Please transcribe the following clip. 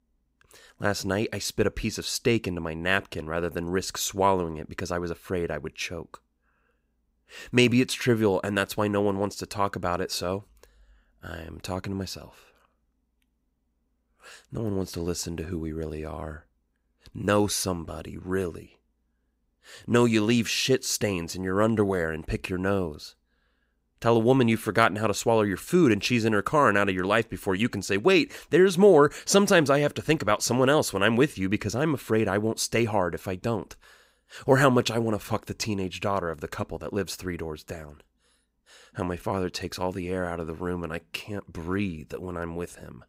Last night, I spit a piece of steak into my napkin rather than risk swallowing it because I was afraid I would choke. Maybe it's trivial, and that's why no one wants to talk about it, so I'm talking to myself. No one wants to listen to who we really are, know somebody, really. No, you leave shit stains in your underwear and pick your nose. Tell a woman you've forgotten how to swallow your food and she's in her car and out of your life before you can say, wait, there's more. Sometimes I have to think about someone else when I'm with you because I'm afraid I won't stay hard if I don't. Or how much I want to fuck the teenage daughter of the couple that lives three doors down. How my father takes all the air out of the room and I can't breathe when I'm with him.